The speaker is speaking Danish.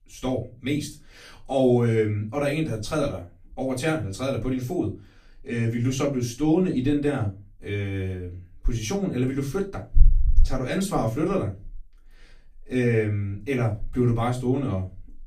står mest, og, og der er en, der træder dig over tæerne, eller træder dig på din fod. Vil du så blive stående i den der øh, position, eller vil du flytte dig? Tager du ansvar og flytter dig? Eller bliver du bare stående og,